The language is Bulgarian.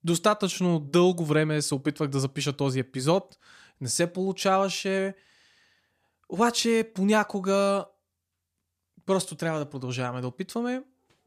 достатъчно дълго време се опитвах да запиша този епизод. Не се получаваше. Обаче понякога просто трябва да продължаваме да опитваме.